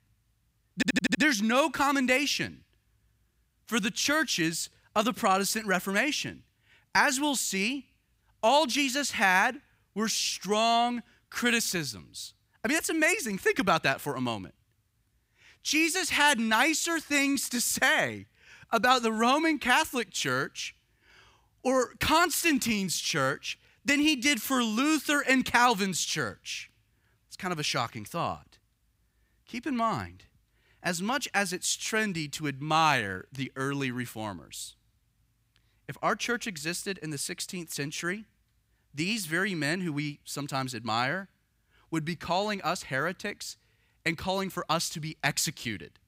There's no commendation for the churches of the Protestant Reformation. As we'll see, all Jesus had were strong criticisms. I mean, that's amazing. Think about that for a moment. Jesus had nicer things to say about the Roman Catholic Church or Constantine's church than he did for Luther and Calvin's church. Kind of a shocking thought. Keep in mind, as much as it's trendy to admire the early reformers, if our church existed in the 16th century, these very men who we sometimes admire would be calling us heretics and calling for us to be executed.